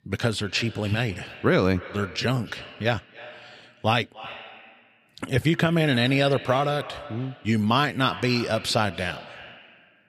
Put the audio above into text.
Because they're cheaply made. Really? They're junk. Yeah. Like, if you come in in any other product, mm. you might not be upside down.